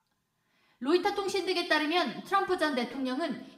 로이터통신등에 따르면 트럼프 전 대통령은